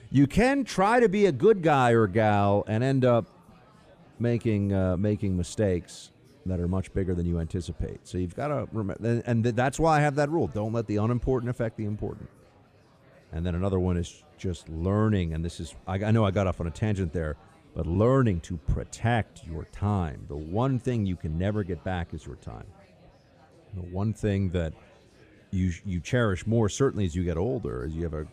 you can try to be a good guy or gal and end up making uh, making mistakes that are much bigger than you anticipate. So you've got to remember. And that's why I have that rule. Don't let the unimportant affect the important. And then another one is just learning. And this is, I know I got off on a tangent there, but learning to protect your time. The one thing you can never get back is your time. The one thing that you you cherish more, certainly as you get older, as you have a